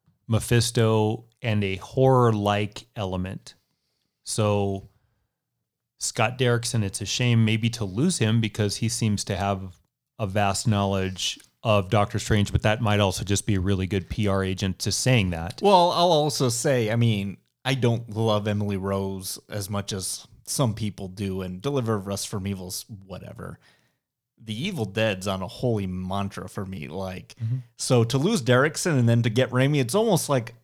Mephisto and a horror-like element. So, Scott Derrickson, it's a shame maybe to lose him because he seems to have a vast knowledge. Of Doctor Strange, but that might also just be a really good PR agent to saying that. Well, I'll also say, I mean, I don't love Emily Rose as much as some people do, and deliver Rust from Evils, whatever. The Evil Dead's on a holy mantra for me. Like, mm-hmm. so to lose Derrickson and then to get Rami, it's almost like